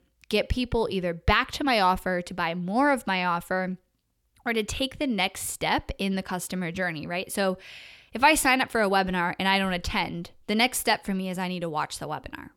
get people either back to my offer to buy more of my offer or to take the next step in the customer journey, right? So if I sign up for a webinar and I don't attend, the next step for me is I need to watch the webinar.